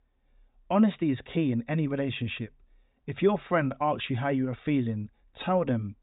Honesty is key in any relationship. If your friend asks you how you are feeling, tell them